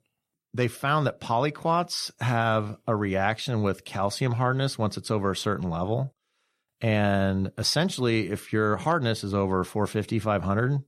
they found that polyquats have a reaction with calcium hardness once it's over a certain level and essentially if your hardness is over 450 500